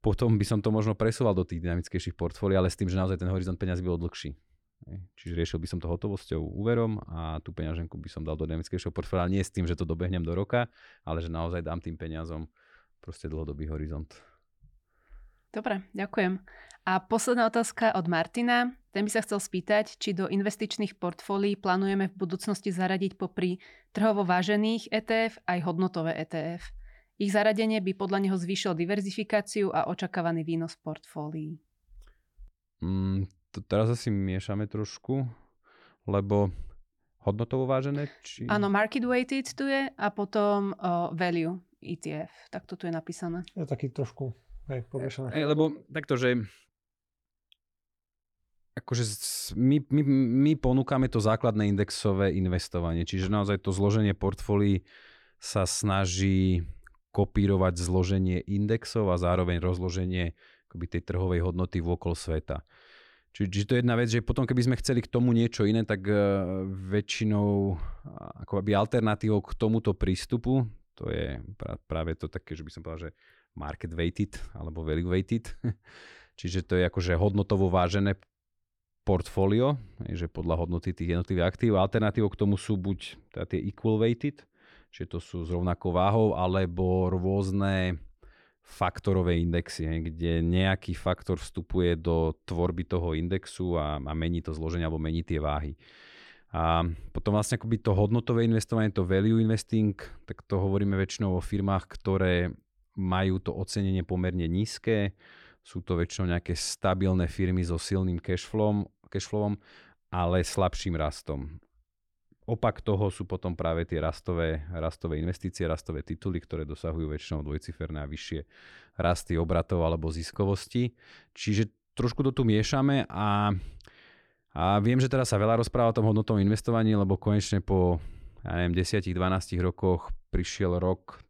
potom by som to možno presoval do tých dynamickejších portfólií, ale s tým, že naozaj ten horizont peňazí bol dlhší. Čiže riešil by som to hotovosťou, úverom a tú peňaženku by som dal do dynamickejšieho portfólia, nie s tým, že to dobehnem do roka, ale že naozaj dám tým peňazom proste dlhodobý horizont. Dobre, ďakujem. A posledná otázka od Martina. Ten by sa chcel spýtať, či do investičných portfólií plánujeme v budúcnosti zaradiť popri trhovo vážených ETF aj hodnotové ETF. Ich zaradenie by podľa neho zvýšil diverzifikáciu a očakávaný výnos portfólií. Mm, to teraz asi miešame trošku, lebo hodnotovo vážené? Áno, či... market weighted tu je a potom oh, value ETF, tak to tu je napísané. Ja taký trošku E, lebo takto, že... Akože my, my, my, ponúkame to základné indexové investovanie. Čiže naozaj to zloženie portfólií sa snaží kopírovať zloženie indexov a zároveň rozloženie akoby, tej trhovej hodnoty vôkol sveta. Čiže to je jedna vec, že potom keby sme chceli k tomu niečo iné, tak väčšinou ako alternatívou k tomuto prístupu, to je pra- práve to také, že by som povedal, že market weighted alebo value weighted, čiže to je akože hodnotovo vážené portfólio, že podľa hodnoty tých jednotlivých aktív. Alternatívou k tomu sú buď teda tie equal weighted, čiže to sú s rovnakou váhou, alebo rôzne faktorové indexy, hej, kde nejaký faktor vstupuje do tvorby toho indexu a, a mení to zloženie alebo mení tie váhy. A potom vlastne akoby to hodnotové investovanie, to value investing, tak to hovoríme väčšinou o firmách, ktoré majú to ocenenie pomerne nízke, sú to väčšinou nejaké stabilné firmy so silným cashflowom, cashflow, ale slabším rastom. Opak toho sú potom práve tie rastové, rastové investície, rastové tituly, ktoré dosahujú väčšinou dvojciferné a vyššie rasty obratov alebo ziskovosti. Čiže trošku to tu miešame a... A viem, že teraz sa veľa rozpráva o tom hodnotovom investovaní, lebo konečne po ja 10-12 rokoch prišiel rok,